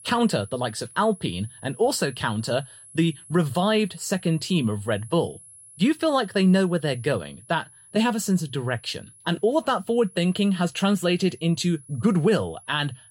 counter the likes of alpine and also counter the revived second team of red bull do you feel like they know where they're going that they have a sense of direction. And all of that forward thinking has translated into goodwill and